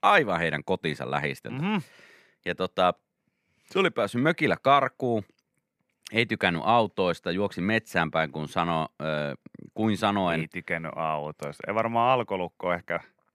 aivan heidän kotinsa lähistöltä. Mm-hmm. Ja tota, se oli päässyt mökillä karkuun, ei tykännyt autoista, juoksi metsään päin kun sano, äh, kuin sanoen. Ei tykännyt autoista, ei varmaan alkolukko ehkä,